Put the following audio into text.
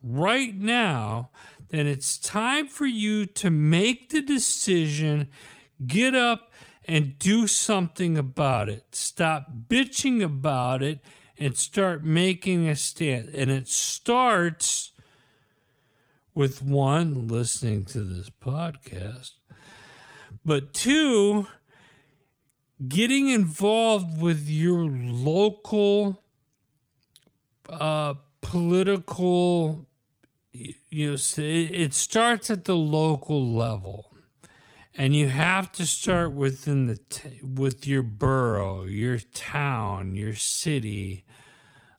right now then it's time for you to make the decision get up and do something about it stop bitching about it and start making a stand and it starts with one listening to this podcast, but two, getting involved with your local uh, political—you know—it starts at the local level, and you have to start within the t- with your borough, your town, your city,